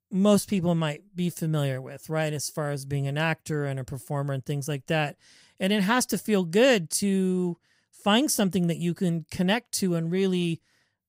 most people might be familiar with right as far as being an actor and a performer and things like that and it has to feel good to find something that you can connect to and really